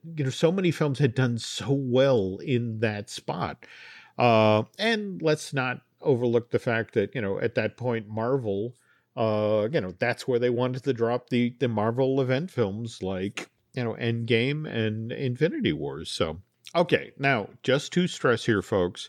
uh, you know, so many films had done so well in that spot, uh, and let's not overlook the fact that you know, at that point, Marvel, uh, you know, that's where they wanted to drop the the Marvel event films like you know, Endgame and Infinity Wars. So, okay, now just to stress here, folks,